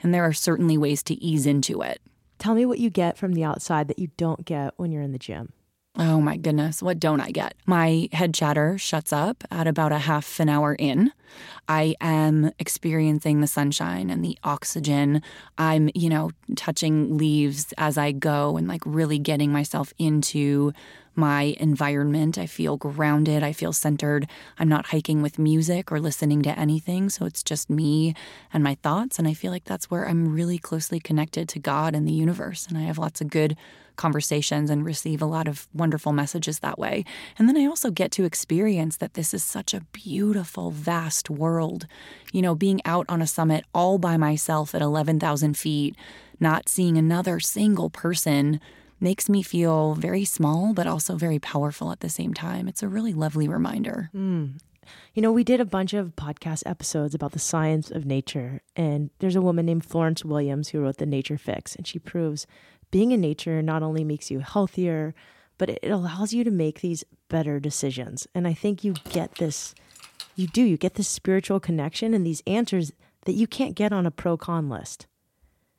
And there are certainly ways to ease into it. Tell me what you get from the outside that you don't get when you're in the gym. Oh my goodness. What don't I get? My head chatter shuts up at about a half an hour in. I am experiencing the sunshine and the oxygen. I'm, you know, touching leaves as I go and like really getting myself into my environment. I feel grounded. I feel centered. I'm not hiking with music or listening to anything, so it's just me and my thoughts, and I feel like that's where I'm really closely connected to God and the universe, and I have lots of good conversations and receive a lot of wonderful messages that way. And then I also get to experience that this is such a beautiful, vast World. You know, being out on a summit all by myself at 11,000 feet, not seeing another single person, makes me feel very small, but also very powerful at the same time. It's a really lovely reminder. Mm. You know, we did a bunch of podcast episodes about the science of nature, and there's a woman named Florence Williams who wrote The Nature Fix, and she proves being in nature not only makes you healthier, but it allows you to make these better decisions. And I think you get this. You do. You get this spiritual connection and these answers that you can't get on a pro-con list.